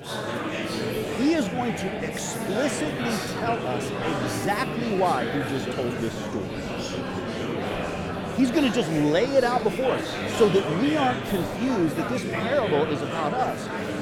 He is going to explicitly tell us exactly why he just told this story. He's gonna just lay it out before us so that we aren't confused that this parable is about us.